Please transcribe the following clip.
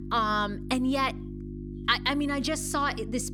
um, and yet, I, I mean, I just saw this